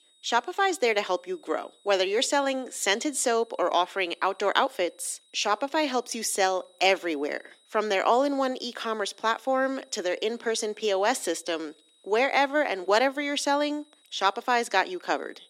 Shopify is there to help you grow. Whether you're selling scented soap or offering outdoor outfits, Shopify helps you sell everywhere, from their all-in-one e-commerce platform to their in-person POS system. Wherever and whatever you're selling, Shopify's got you covered.